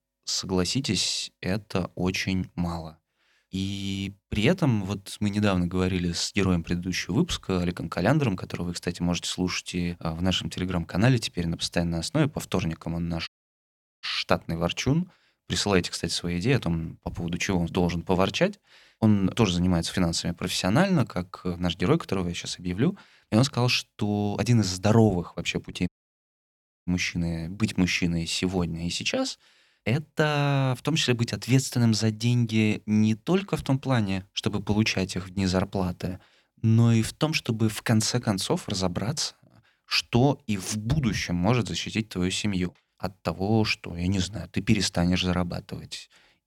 Согласитесь, это очень мало. И при этом вот мы недавно говорили с героем предыдущего выпуска, Олегом Каляндером, которого вы, кстати, можете слушать и в нашем телеграм-канале теперь на постоянной основе. По вторникам он наш штатный ворчун присылайте, кстати, свои идеи о том, по поводу чего он должен поворчать. Он тоже занимается финансами профессионально, как наш герой, которого я сейчас объявлю. И он сказал, что один из здоровых вообще путей мужчины, быть мужчиной сегодня и сейчас, это в том числе быть ответственным за деньги не только в том плане, чтобы получать их в дни зарплаты, но и в том, чтобы в конце концов разобраться, что и в будущем может защитить твою семью от того, что, я не знаю, ты перестанешь зарабатывать